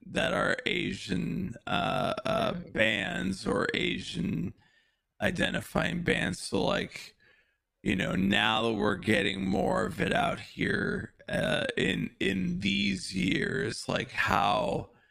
that are Asian uh, uh bands or Asian identifying bands. So like, you know, now that we're getting more of it out here, uh in, in these years, like how